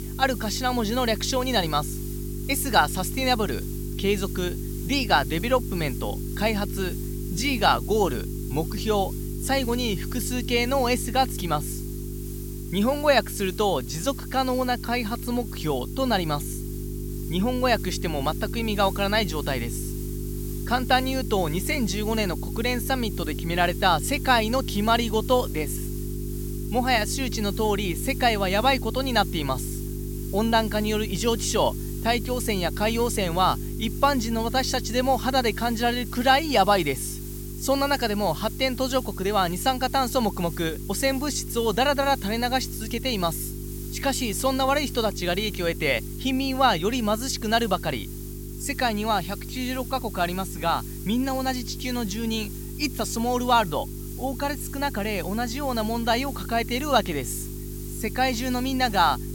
ある頭文字の略称になります S がサスティナブル継続 D がデベロップメント開発 G がゴール目標最後に複数形の S がつきます日本語訳すると持続可能な開発目標となります日本語訳しても全く意味がわからない状態です簡単に言うと2015年の国連サミットで決められた世界の決まり事ですもはや周知の通り世界はやばいことになっています温暖化による異常気象大気汚染や海洋汚染は一般人の私たちでも肌で感じられるくらいやばいですそんな中でも発展途上国では二酸化炭素黙々汚染物質をダラダラ垂れ流し続けていますしかし、そんな悪い人たちが利益を得て、貧民はより貧しくなるばかり。世界には196カ国ありますが、みんな同じ地球の住人、it's a small world、多かれ少なかれ同じような問題を抱えているわけです。世界中のみんなが